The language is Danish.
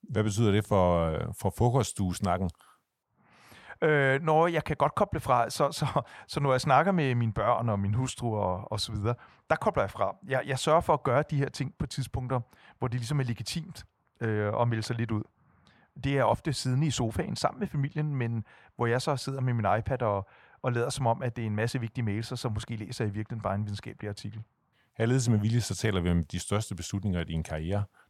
Hvad betyder det for, for du når jeg kan godt koble fra, så, så, så, så, når jeg snakker med mine børn og min hustru og, og så videre, der kobler jeg fra. Jeg, jeg, sørger for at gøre de her ting på tidspunkter, hvor det ligesom er legitimt øh, at melde sig lidt ud. Det er ofte siden i sofaen sammen med familien, men hvor jeg så sidder med min iPad og, og lader som om, at det er en masse vigtige mails, som måske læser jeg i virkeligheden bare en videnskabelig artikel. Herledes med vilje, så taler vi om de største beslutninger i din karriere.